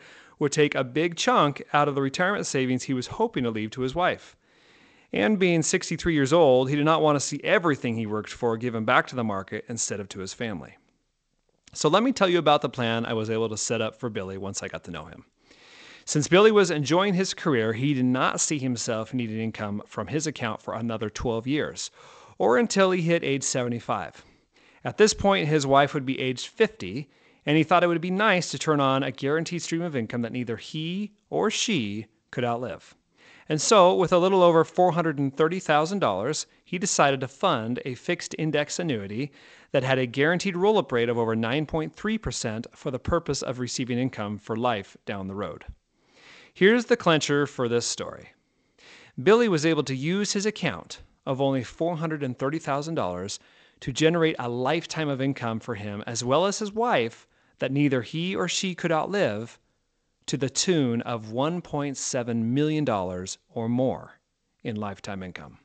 would take a big chunk out of the retirement savings he was hoping to leave to his wife and being 63 years old he did not want to see everything he worked for given back to the market instead of to his family so let me tell you about the plan i was able to set up for billy once i got to know him since billy was enjoying his career he did not see himself needing income from his account for another 12 years or until he hit age 75 at this point his wife would be aged 50 and he thought it would be nice to turn on a guaranteed stream of income that neither he or she could outlive and so with a little over $430,000 he decided to fund a fixed index annuity that had a guaranteed roll-up rate of over 9.3% for the purpose of receiving income for life down the road. Here's the clincher for this story. Billy was able to use his account of only $430,000 to generate a lifetime of income for him as well as his wife that neither he or she could outlive. To the tune of $1.7 million or more in lifetime income.